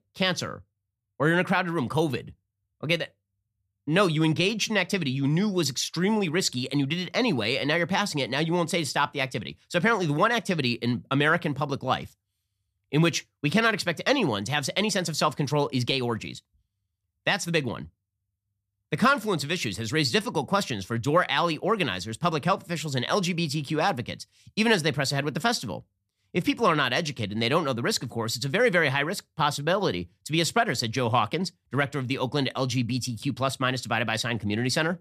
cancer or you're in a crowded room, COVID. Okay, that, no, you engaged in activity you knew was extremely risky and you did it anyway and now you're passing it. Now you won't say to stop the activity. So apparently, the one activity in American public life. In which we cannot expect anyone to have any sense of self control is gay orgies. That's the big one. The confluence of issues has raised difficult questions for door alley organizers, public health officials, and LGBTQ advocates, even as they press ahead with the festival. If people are not educated and they don't know the risk, of course, it's a very, very high risk possibility to be a spreader, said Joe Hawkins, director of the Oakland LGBTQ plus minus divided by sign community center.